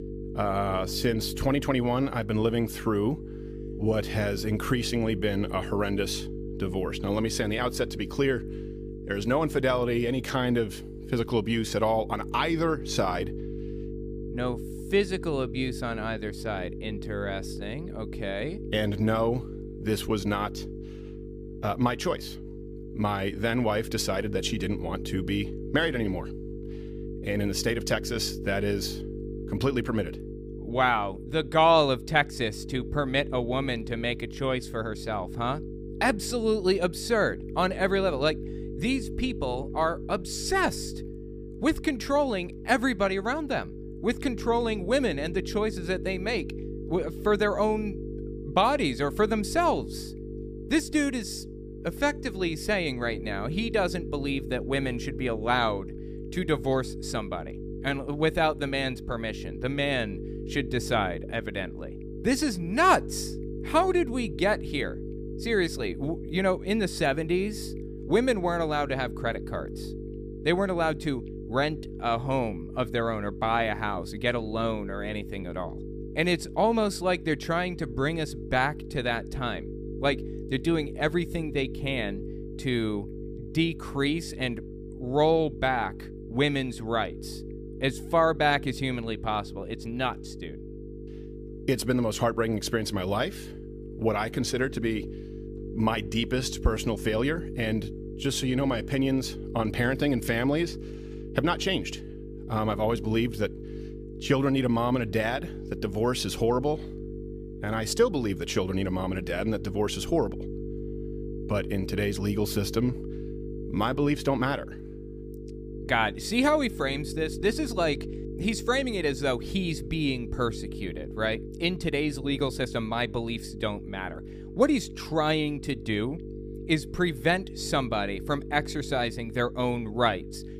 Uh, since 2021, I've been living through what has increasingly been a horrendous divorce. Now, let me say on the outset, to be clear, there is no infidelity, any kind of physical abuse at all on either side. No physical abuse on either side. Interesting. Okay. And no, this was not uh, my choice. My then wife decided that she didn't want to be married anymore. And in the state of Texas, that is completely permitted. Wow. The gall of Texas to permit a woman to make a choice for herself, huh? Absolutely absurd on every level. Like these people are obsessed with controlling everybody around them with controlling women and the choices that they make w- for their own bodies or for themselves this dude is effectively saying right now he doesn't believe that women should be allowed to divorce somebody and without the man's permission the man should decide evidently this is nuts how did we get here seriously w- you know in the 70s women weren't allowed to have credit cards they weren't allowed to rent a home of their own or buy a house or get a loan or anything at all. And it's almost like they're trying to bring us back to that time. Like they're doing everything they can to decrease and roll back women's rights as far back as humanly possible. It's nuts, dude. It's been the most heartbreaking experience in my life, what I consider to be my deepest personal failure and just so you know my opinions on parenting and families. Have not changed. Um, I've always believed that children need a mom and a dad, that divorce is horrible. And I still believe that children need a mom and a dad and that divorce is horrible. But in today's legal system, my beliefs don't matter. God, see how he frames this? This is like he's framing it as though he's being persecuted, right? In today's legal system, my beliefs don't matter. What he's trying to do is prevent somebody from exercising their own rights.